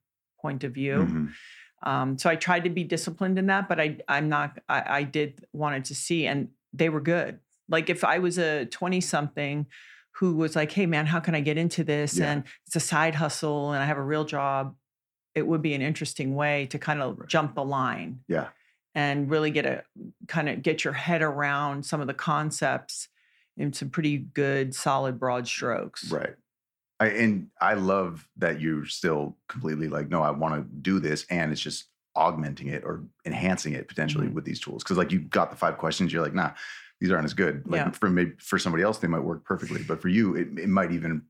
point of view mm-hmm. um so i tried to be disciplined in that but i i'm not i i did wanted to see and they were good like if i was a 20 something who was like hey man how can i get into this yeah. and it's a side hustle and i have a real job it would be an interesting way to kind of jump the line yeah and really get a kind of get your head around some of the concepts in some pretty good, solid, broad strokes. Right. I and I love that you're still completely like, no, I want to do this. And it's just augmenting it or enhancing it potentially mm-hmm. with these tools. Cause like you've got the five questions, you're like, nah, these aren't as good. Like yeah. for maybe for somebody else, they might work perfectly. But for you, it, it might even